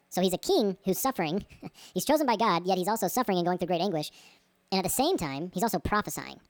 So he's a king who's suffering. he's chosen by God, yet he's also suffering and going through great anguish. And at the same time, he's also prophesying.